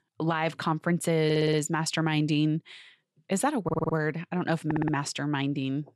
live conferences, masterminding. Is that a word? I don't know if masterminding